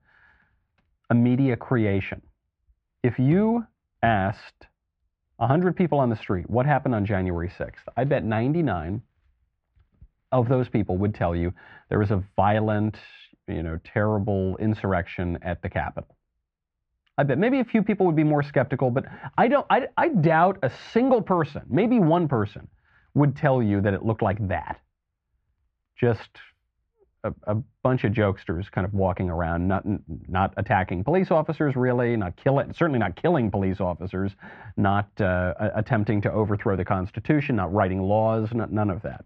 a media creation if you asked 100 people on the street what happened on January 6th i bet 99 of those people would tell you there was a violent you know terrible insurrection at the capitol I bet maybe a few people would be more skeptical, but I don't. I, I doubt a single person, maybe one person, would tell you that it looked like that. Just a, a bunch of jokesters kind of walking around, not not attacking police officers, really, not killing, certainly not killing police officers, not uh, attempting to overthrow the constitution, not writing laws, none, none of that.